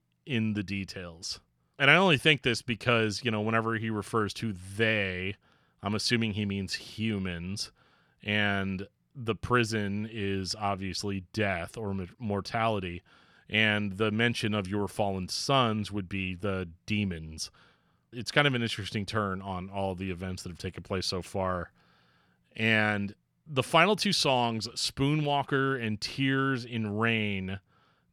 in the details and i only think this because you know whenever he refers to they I'm assuming he means humans. And the prison is obviously death or m- mortality. And the mention of your fallen sons would be the demons. It's kind of an interesting turn on all of the events that have taken place so far. And the final two songs, Spoonwalker and Tears in Rain,